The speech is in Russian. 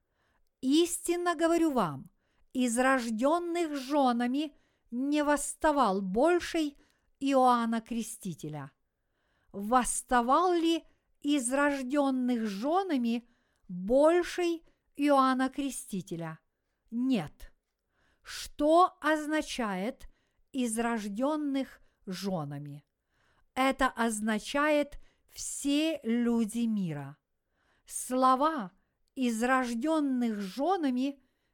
⁇ Истинно говорю вам, из рожденных женами не восставал большей Иоанна Крестителя восставал ли из рожденных женами больший Иоанна Крестителя? Нет. Что означает из рожденных женами? Это означает все люди мира. Слова из рожденных женами